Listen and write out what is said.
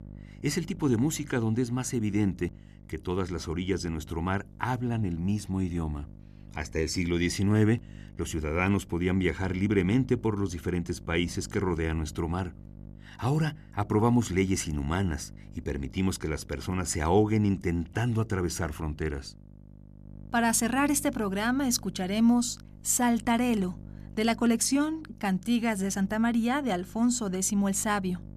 Es el tipo de música donde es más evidente que todas las orillas de nuestro mar hablan el mismo idioma. Hasta el siglo XIX, los ciudadanos podían viajar libremente por los diferentes países que rodean nuestro mar. Ahora aprobamos leyes inhumanas y permitimos que las personas se ahoguen intentando atravesar fronteras. Para cerrar este programa, escucharemos Saltarelo. De la colección Cantigas de Santa María de Alfonso X el Sabio.